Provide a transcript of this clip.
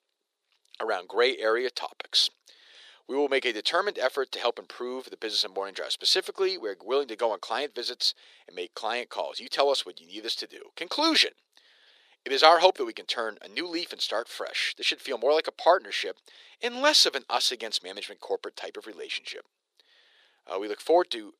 around gray area topics. We will make a determined effort to help improve the business in Morning Drive. Specifically, we're willing to go on client visits and make client calls. You tell us what you need us to do. Conclusion It is our hope that we can turn a new leaf and start fresh. This should feel more like a partnership and less of an us against management corporate type of relationship. Uh, we look forward to